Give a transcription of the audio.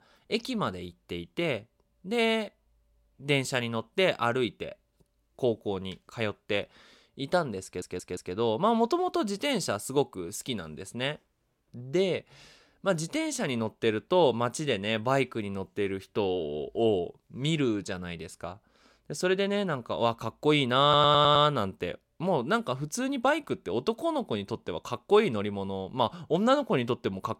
駅まで行っていてで電車に乗って歩いて高校に通っていたんですけどもともと自転車すごく好きなんですね。でまあ自転車に乗ってると街でねバイクに乗ってる人を見るじゃないですかでそれでねなんかわかっこいいなーなんてもうなんか普通にバイクって男の子にとってはかっこいい乗り物まあ女の子にとってもか